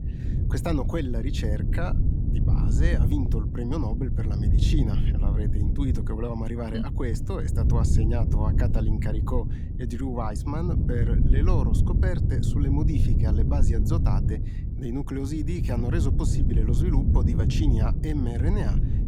Quest'anno quella ricerca. Di base ha vinto il premio Nobel per la medicina. L'avrete intuito che volevamo arrivare mm. a questo, è stato assegnato a Cataline Caricot e Drew Weissman per le loro scoperte sulle modifiche alle basi azotate dei nucleosidi che hanno reso possibile lo sviluppo di vaccini a mRNA